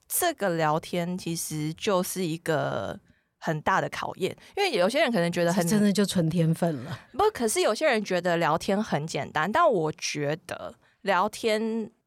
这个聊天其实就是一个很大的考验，因为有些人可能觉得很真的就纯天分了。不，可是有些人觉得聊天很简单，但我觉得聊天